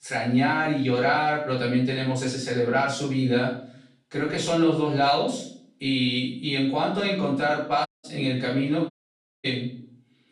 y llorar, pero también tenemos ese celebrar su vida. Creo que son los dos lados. Y, y en cuanto a encontrar paz en el camino, creo